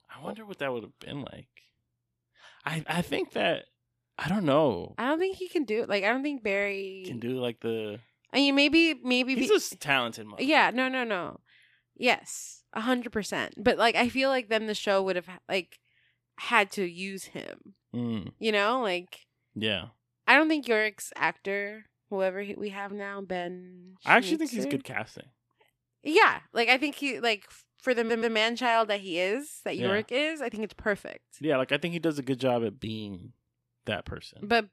I wonder what that would have been like. I I think that, I don't know. I don't think he can do it. Like, I don't think Barry can do, like, the. I mean, maybe, maybe. He's be, a talented mother. Yeah, no, no, no. Yes, 100%. But, like, I feel like then the show would have, ha- like, had to use him. Mm. You know, like. Yeah. I don't think Yorick's actor, whoever he, we have now, Ben. Schutzer, I actually think he's good casting. Yeah, like I think he like f- for the man child that he is, that York yeah. is. I think it's perfect. Yeah, like I think he does a good job at being that person. But